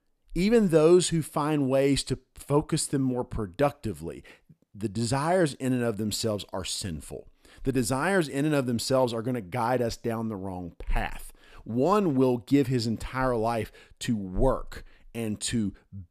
even those who find ways to focus them more productively, the desires in and of themselves are sinful the desires in and of themselves are going to guide us down the wrong path. One will give his entire life to work and to